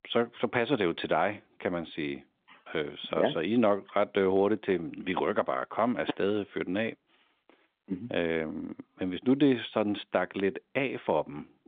Øh, så, så passer det jo til dig, kan man sige. Øh, så, ja. så I er nok ret hurtigt til, vi rykker bare, kom afsted, fyr den af. Mm-hmm. Øh, men hvis nu det er sådan stak lidt af for dem,